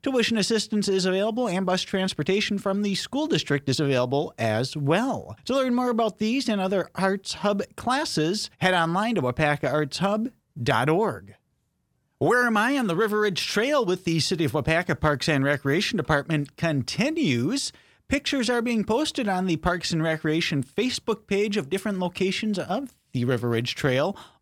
Tuition assistance is available and bus transportation from the school district is available as well. To learn more about these and other arts hub classes, head online to Wapaca Arts Hub. Dot org Where am I on the River Ridge Trail with the City of Wapaka Parks and Recreation Department? Continues. Pictures are being posted on the Parks and Recreation Facebook page of different locations of the River Ridge Trail.